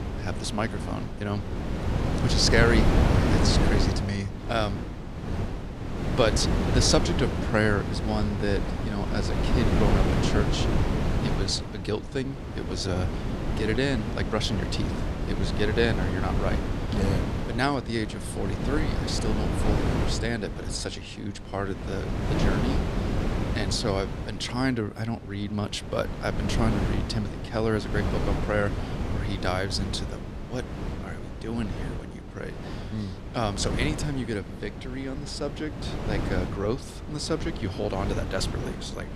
have this microphone you know which is scary it's crazy to me um, but the subject of prayer is one that you know, as a kid growing up in church, it was a guilt thing. It was a get it in, like brushing your teeth. It was get it in, or you're not right. Yeah, yeah. But now, at the age of 43, I still don't fully understand it. But it's such a huge part of the the journey. And so I've been trying to. I don't read much, but I've been trying to read Timothy Keller has a great book on prayer, where he dives into the are we doing here when you pray? Mm. Um, so anytime you get a victory on the subject like a growth in the subject you hold on to that desperately because